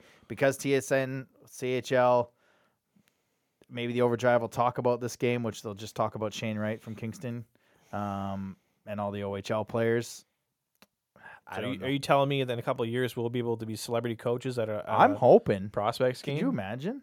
because tsn chl maybe the overdrive will talk about this game which they'll just talk about shane wright from kingston um, and all the ohl players so are, you, know. are you telling me that in a couple of years we'll be able to be celebrity coaches at, a, at i'm a hoping prospects can you imagine